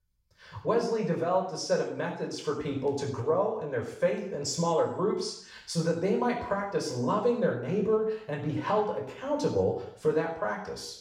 Wesley developed a set of methods for people to grow in their faith in smaller groups so that they might practice loving their neighbor and be held accountable for that practice.